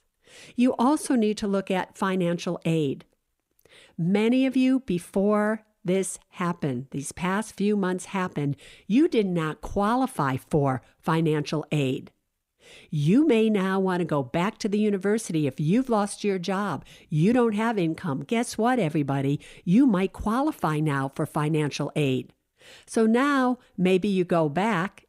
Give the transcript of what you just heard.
You also need to look at financial aid. Many of you before this happened these past few months happened you did not qualify for financial aid you may now want to go back to the university if you've lost your job you don't have income guess what everybody you might qualify now for financial aid so now maybe you go back